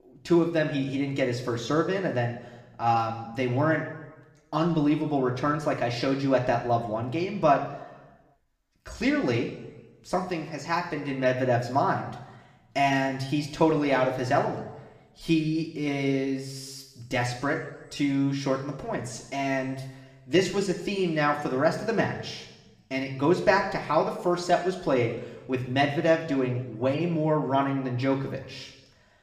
uh, two of them he, he didn't get his first serve in, and then um they weren't unbelievable returns like I showed you at that Love One game, but clearly something has happened in Medvedev's mind and he's totally out of his element. He is desperate to shorten the points. And this was a theme now for the rest of the match. And it goes back to how the first set was played with Medvedev doing way more running than Djokovic.